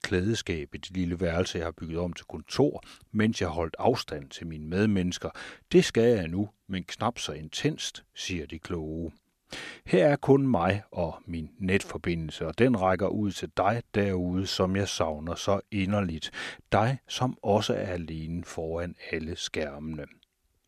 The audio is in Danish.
klædeskab i det lille værelse, jeg har bygget om til kontor, mens jeg holdt afstand til mine medmennesker. Det skal jeg nu, men knap så intenst, siger de kloge. Her er kun mig og min netforbindelse, og den rækker ud til dig derude, som jeg savner så inderligt. Dig, som også er alene foran alle skærmene.